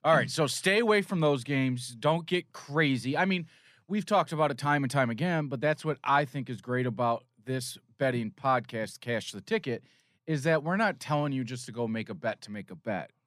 right. So stay away from those games. Don't get crazy. I mean, we've talked about it time and time again, but that's what I think is great about this betting podcast. Cash the ticket is that we're not telling you just to go make a bet, to make a bet,